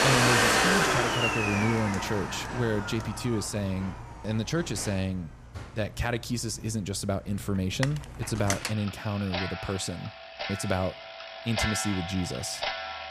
And there's this huge catechetical renewal in the church where JP2 is saying, and the church is saying, that catechesis isn't just about information. It's about an encounter with a person. It's about intimacy with Jesus.